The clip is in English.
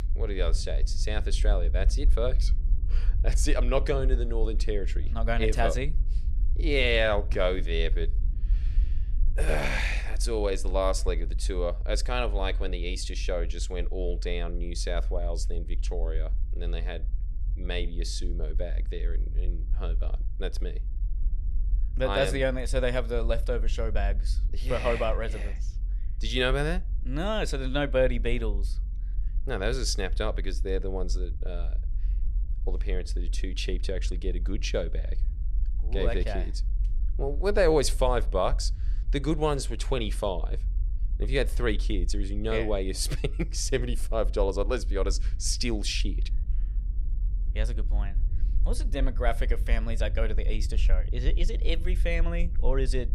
what are the other states? South Australia. That's it, folks. That's it. I'm not going to the Northern Territory. Not going ever. to Tassie? Yeah, I'll go there, but. Uh, that's always the last leg of the tour. It's kind of like when the Easter show just went all down New South Wales, then Victoria, and then they had maybe a sumo bag there in, in Hobart. That's me. But that's the only. So they have the leftover show bags yeah, for Hobart residents. Yes. Did you know about that? No. So there's no birdie beatles. No, those are snapped up because they're the ones that all uh, well, the parents that are too cheap to actually get a good show bag Ooh, gave okay. their kids. Well, weren't they always five bucks? The good ones were twenty five, and if you had three kids, there is no yeah. way you're spending seventy five dollars on. Let's be honest, still shit. He yeah, has a good point. What's the demographic of families that go to the Easter show? Is it is it every family, or is it